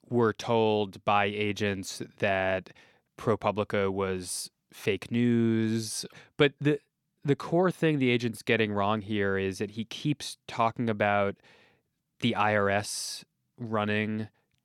were told by agents that ProPublica was fake news. But the the core thing the agents getting wrong here is that he keeps talking about the IRS running